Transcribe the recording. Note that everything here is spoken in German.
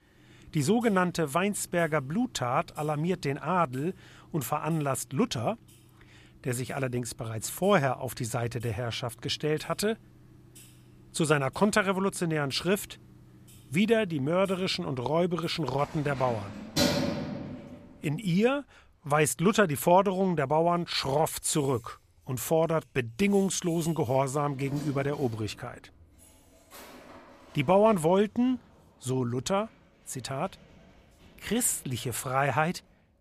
Die sogenannte Weinsberger Bluttat alarmiert den Adel und veranlasst Luther, der sich allerdings bereits vorher auf die Seite der Herrschaft gestellt hatte, zu seiner konterrevolutionären Schrift Wieder die mörderischen und räuberischen Rotten der Bauern. In ihr weist Luther die Forderungen der Bauern schroff zurück und fordert bedingungslosen Gehorsam gegenüber der Obrigkeit. Die Bauern wollten, so Luther, Zitat, christliche Freiheit